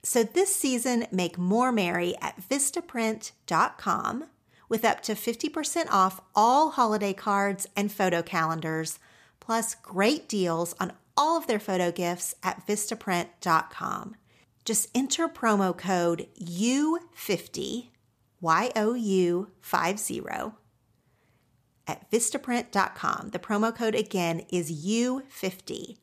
So this season, make more merry at Vistaprint.com with up to 50% off all holiday cards and photo calendars. Plus, great deals on all of their photo gifts at Vistaprint.com. Just enter promo code U50YOU50 at Vistaprint.com. The promo code again is U50,